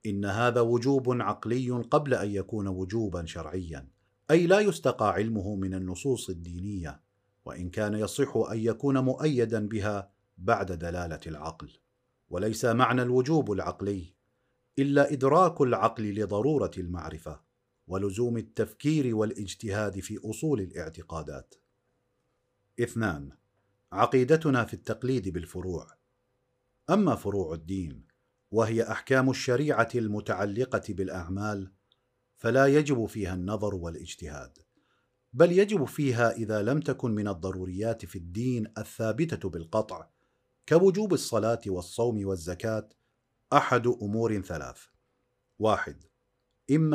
ان هذا وجوب عقلي قبل ان يكون وجوبا شرعيا اي لا يستقى علمه من النصوص الدينيه وان كان يصح ان يكون مؤيدا بها بعد دلاله العقل وليس معنى الوجوب العقلي الا ادراك العقل لضروره المعرفه ولزوم التفكير والاجتهاد في اصول الاعتقادات اثنان: عقيدتنا في التقليد بالفروع، أما فروع الدين، وهي أحكام الشريعة المتعلقة بالأعمال، فلا يجب فيها النظر والاجتهاد، بل يجب فيها إذا لم تكن من الضروريات في الدين الثابتة بالقطع، كوجوب الصلاة والصوم والزكاة أحد أمور ثلاث: واحد، إما